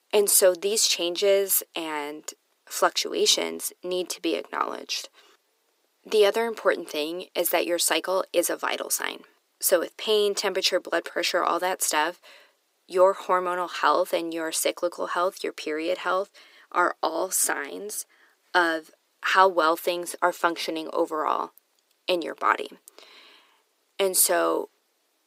And so these changes and fluctuations need to be acknowledged. The other important thing is that your cycle is a vital sign. So with pain, temperature, blood pressure, all that stuff, your hormonal health and your cyclical health, your period health are all signs of how well things are functioning overall in your body. And so,